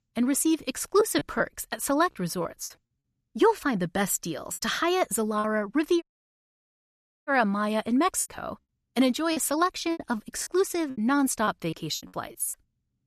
and receive exclusive perks at select resorts. You'll find the best deals to Hyatt Zilara Riviera Maya in Mexico and enjoy a selection of exclusive non-stop vacation flights.